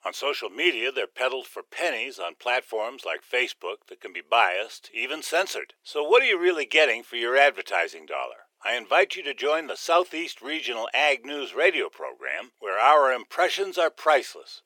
On social media, they're peddled for pennies on platforms like Facebook that can be biased, even censored. So, what are you really getting? for your advertising dollar. I invite you to join the Southeast Regional Ag News Radio program where our impressions are priceless,